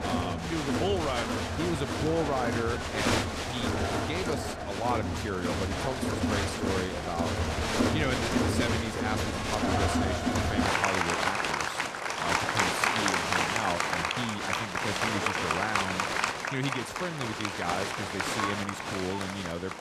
um, he was a bull rider. He was a bull rider, and he he gave us a lot of material. But he told us this great story about you know in the in the seventies, Aspen was a popular destination for famous Hollywood actors uh, to come ski and hang out. And he, I think, because he was just around, you know, he gets friendly with these guys because they see him and he's cool, and you know they're